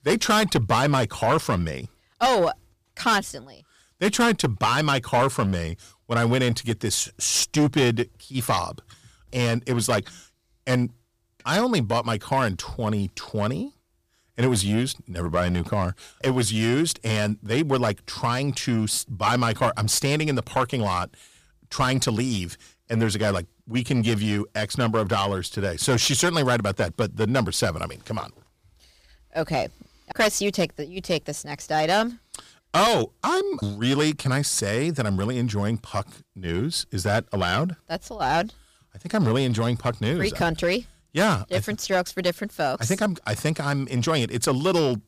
They tried to buy my car from me. Oh, constantly. They tried to buy my car from me when I went in to get this stupid key fob. And it was like, and I only bought my car in 2020 and it was used, never buy a new car. It was used and they were like trying to buy my car. I'm standing in the parking lot trying to leave and there's a guy like, we can give you X number of dollars today. So she's certainly right about that. But the number seven—I mean, come on. Okay, Chris, you take the you take this next item. Oh, I'm really. Can I say that I'm really enjoying puck news? Is that allowed? That's allowed. I think I'm really enjoying puck news. Free I, Country. I, yeah. Different th- strokes for different folks. I think I'm. I think I'm enjoying it. It's a little